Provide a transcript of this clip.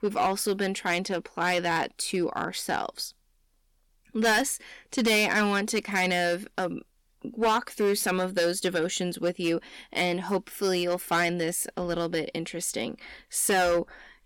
we've also been trying to apply that to ourselves. thus, today i want to kind of um, walk through some of those devotions with you and hopefully you'll find this a little bit interesting. so